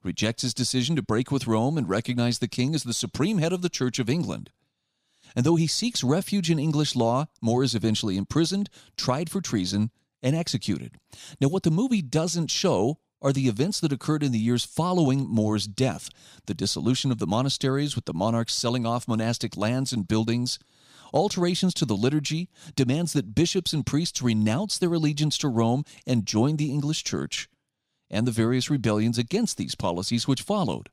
rejects his decision to break with rome and recognize the king as the supreme head of the church of england and though he seeks refuge in english law more is eventually imprisoned tried for treason and executed now what the movie doesn't show are the events that occurred in the years following Moore's death the dissolution of the monasteries, with the monarchs selling off monastic lands and buildings, alterations to the liturgy, demands that bishops and priests renounce their allegiance to Rome and join the English Church, and the various rebellions against these policies which followed?